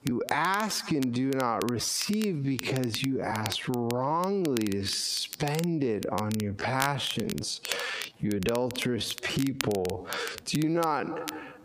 You ask and do not receive because you ask wrongly to spend it on your passions. You adulterous people, do you not